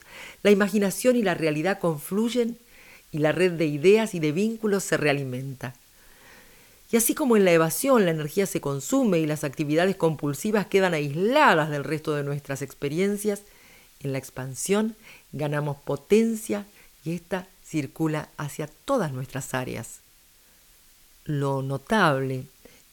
la imaginación y la realidad confluyen y la red de ideas y de vínculos se realimenta. Y así como en la evasión la energía se consume y las actividades compulsivas quedan aisladas del resto de nuestras experiencias, en la expansión ganamos potencia y esta circula hacia todas nuestras áreas. Lo notable